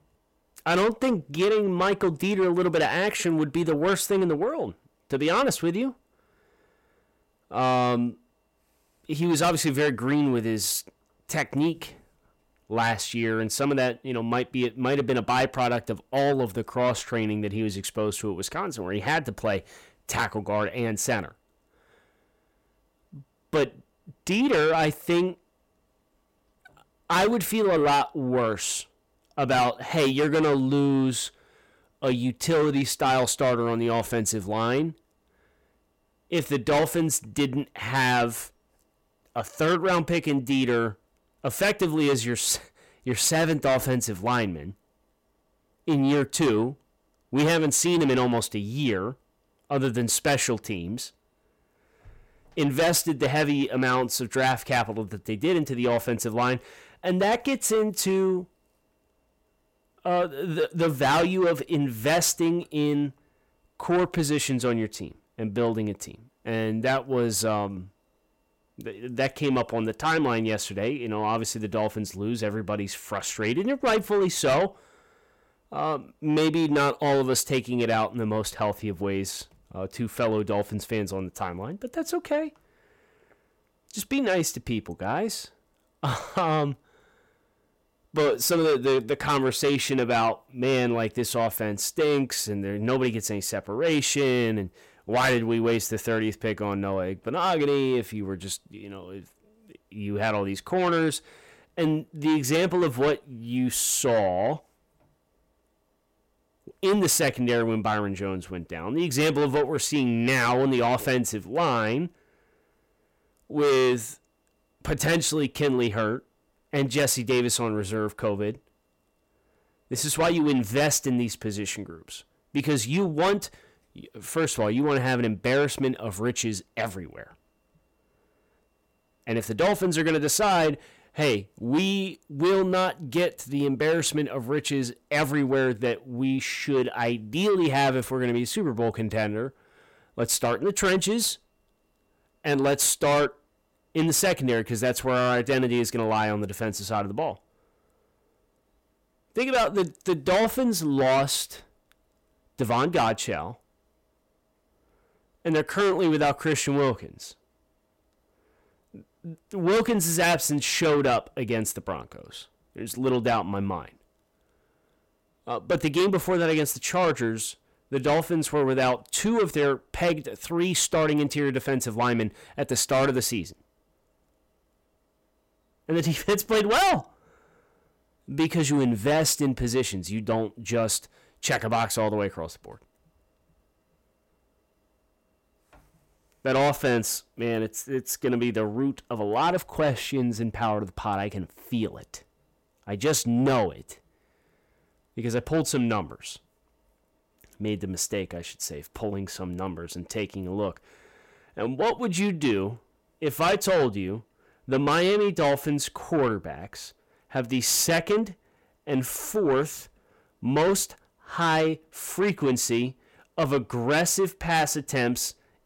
I don't think getting Michael Dieter a little bit of action would be the worst thing in the world, to be honest with you. Um, he was obviously very green with his technique last year and some of that you know might be it might have been a byproduct of all of the cross training that he was exposed to at wisconsin where he had to play tackle guard and center but dieter i think i would feel a lot worse about hey you're gonna lose a utility style starter on the offensive line if the dolphins didn't have a third round pick in dieter effectively as your your seventh offensive lineman in year two, we haven't seen him in almost a year other than special teams, invested the heavy amounts of draft capital that they did into the offensive line. and that gets into uh, the, the value of investing in core positions on your team and building a team. and that was um, that came up on the timeline yesterday. You know, obviously the Dolphins lose. Everybody's frustrated, and rightfully so. Uh, maybe not all of us taking it out in the most healthy of ways uh, to fellow Dolphins fans on the timeline, but that's okay. Just be nice to people, guys. Um, but some of the, the, the conversation about, man, like this offense stinks and there, nobody gets any separation and. Why did we waste the 30th pick on Noah Bonogony if you were just, you know, if you had all these corners? And the example of what you saw in the secondary when Byron Jones went down, the example of what we're seeing now on the offensive line with potentially Kinley Hurt and Jesse Davis on reserve COVID. This is why you invest in these position groups because you want. First of all, you want to have an embarrassment of riches everywhere. And if the Dolphins are gonna decide, hey, we will not get the embarrassment of riches everywhere that we should ideally have if we're gonna be a Super Bowl contender, let's start in the trenches and let's start in the secondary because that's where our identity is gonna lie on the defensive side of the ball. Think about the the Dolphins lost Devon Godshell and they're currently without christian wilkins wilkins's absence showed up against the broncos there's little doubt in my mind uh, but the game before that against the chargers the dolphins were without two of their pegged three starting interior defensive linemen at the start of the season and the defense played well because you invest in positions you don't just check a box all the way across the board That offense, man, it's it's gonna be the root of a lot of questions in power to the pot. I can feel it. I just know it. Because I pulled some numbers. Made the mistake, I should say, of pulling some numbers and taking a look. And what would you do if I told you the Miami Dolphins quarterbacks have the second and fourth most high frequency of aggressive pass attempts?